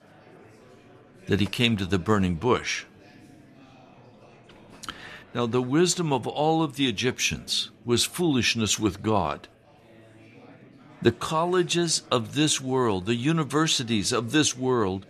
that he came to the burning bush. Now, the wisdom of all of the Egyptians was foolishness with God. The colleges of this world, the universities of this world,